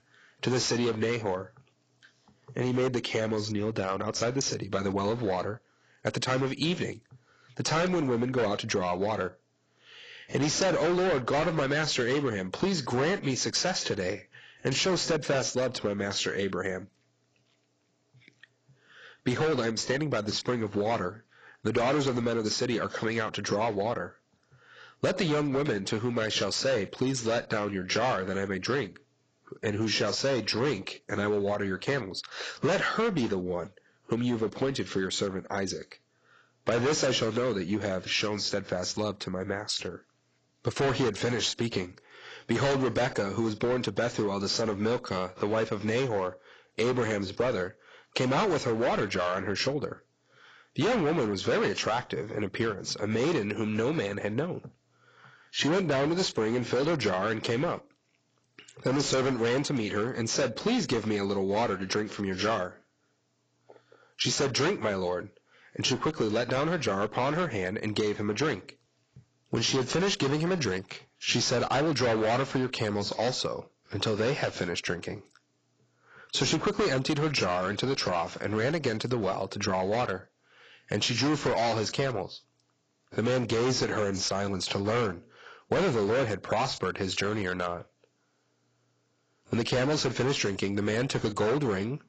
to the city of Nahor. And he made the camels kneel down outside the city by the well of water, at the time of evening, the time when women go out to draw water. And he said, O Lord, God of my master Abraham, please grant me success today and show steadfast love to my master abraham behold i am standing by the spring of water the daughters of the men of the city are coming out to draw water let the young women to whom i shall say please let down your jar that i may drink and who shall say drink and i will water your camels let her be the one whom you have appointed for your servant isaac by this i shall know that you have shown steadfast love to my master. before he had finished speaking. Behold, Rebekah, who was born to Bethuel the son of Milcah, the wife of Nahor, Abraham's brother, came out with her water jar on her shoulder. The young woman was very attractive in appearance, a maiden whom no man had known. She went down to the spring and filled her jar and came up. Then the servant ran to meet her and said, Please give me a little water to drink from your jar. She said, Drink, my lord, and she quickly let down her jar upon her hand and gave him a drink. When she had finished giving him a drink, she said, I will draw water for your camels also, until they have finished drinking. So she quickly emptied her jar into the trough and ran again to the well to draw water, and she drew for all his camels. The man gazed at her in silence to learn whether the Lord had prospered his journey or not. When the camels had finished drinking, the man took a gold ring